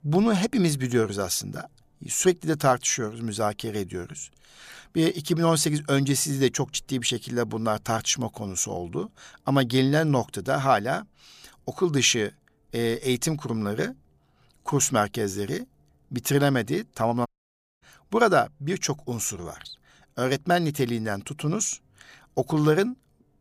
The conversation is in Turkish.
Bunu hepimiz biliyoruz aslında. Sürekli de tartışıyoruz, müzakere ediyoruz. Bir 2018 öncesi de çok ciddi bir şekilde bunlar tartışma konusu oldu ama gelinen noktada hala okul dışı Eğitim kurumları, kurs merkezleri bitirilemedi, tamamlanamadı. Burada birçok unsur var. Öğretmen niteliğinden tutunuz, okulların